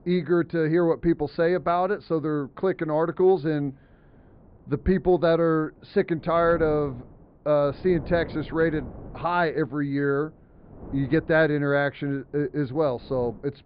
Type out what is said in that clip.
eager to hear what people say about it so they're clicking articles and the people that are sick and tired of uh, seeing texas rated high every year you get that interaction as well so it's